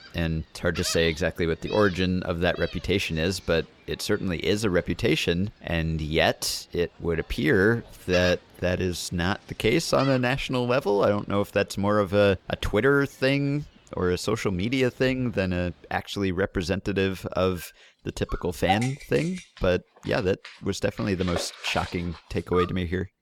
And it's hard to say exactly what the origin of that reputation is, but it certainly is a reputation. And yet it would appear that that is not the case on a national level. I don't know if that's more of a, a Twitter thing. Or a social media thing than a actually representative of the typical fan thing. But yeah, that was definitely the most shocking takeaway to me here